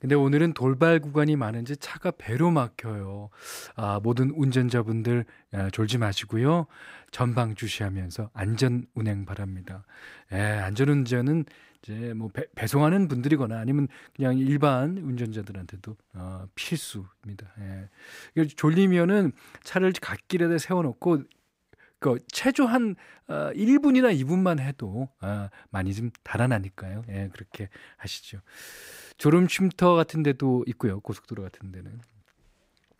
오늘은 돌발 구간이 많은지 차가 배로 막혀요. 아, 모든 운전자분들 에, 졸지 마시고요. 전방 주시하면서 안전 운행 바랍니다. 안전 운전은 이제 뭐 배, 배송하는 분들이거나 아니면 그냥 일반 운전자들한테도 어, 필수입니다. 에, 졸리면은 차를 갓길에다 세워놓고. 그, 최소 한, 어, 1분이나 2분만 해도, 많이 좀 달아나니까요. 예, 네, 그렇게 하시죠. 졸음 쉼터 같은 데도 있고요. 고속도로 같은 데는.